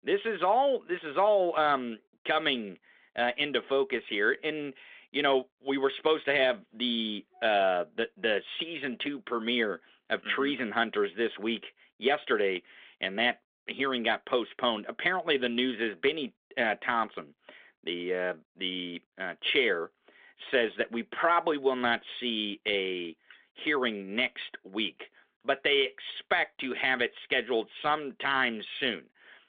This is all. This is all um, coming uh into focus here. And, you know, we were supposed to have the uh the the season two premiere of mm-hmm. Treason Hunters this week yesterday, and that hearing got postponed. Apparently the news is Benny uh, Thompson, the uh the uh chair says that we probably will not see a hearing next week, but they expect to have it scheduled sometime soon.